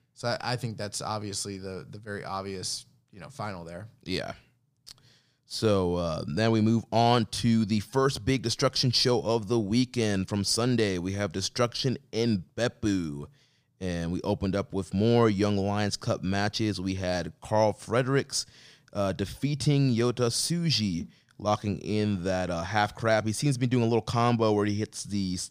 So I, I think that's obviously the the very obvious you know final there. Yeah. So uh, then we move on to the first big destruction show of the weekend from Sunday. We have destruction in Beppu. And we opened up with more Young Lions Cup matches. We had Carl Fredericks uh, defeating Yota Suji, locking in that uh, half crab. He seems to be doing a little combo where he hits the,